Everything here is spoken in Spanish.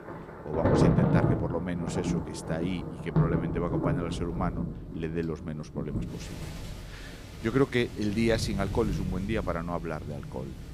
O vamos a intentar que por lo menos eso que está ahí y que probablemente va a acompañar al ser humano le dé los menos problemas posibles. ¿no? Yo creo que el día sin alcohol es un buen día para no hablar de alcohol.